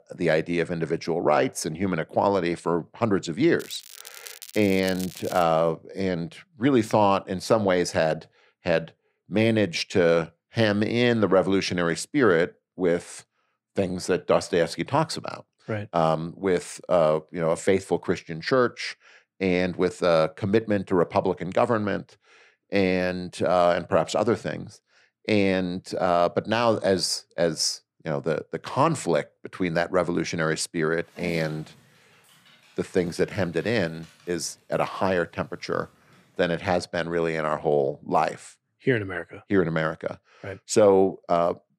the idea of individual rights and human equality for hundreds of years. And uh, and really thought in some ways had, had managed to hem in the revolutionary spirit with things that Dostoevsky talks about, right? Um, with uh, you know, a faithful Christian church. And with a commitment to Republican government, and uh, and perhaps other things, and uh, but now as as you know the the conflict between that revolutionary spirit and the things that hemmed it in is at a higher temperature than it has been really in our whole life here in America. Here in America, right? So uh,